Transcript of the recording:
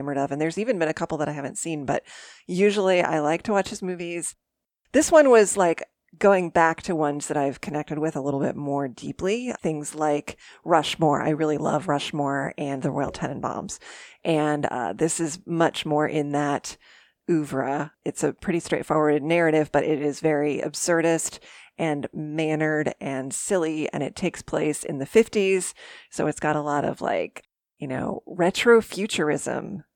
of, and there's even been a couple that I haven't seen, but usually I like to watch his movies. This one was like going back to ones that I've connected with a little bit more deeply things like Rushmore. I really love Rushmore and The Royal Tenenbaums. And uh, this is much more in that. Oeuvre. It's a pretty straightforward narrative, but it is very absurdist and mannered and silly. And it takes place in the 50s. So it's got a lot of, like, you know, retrofuturism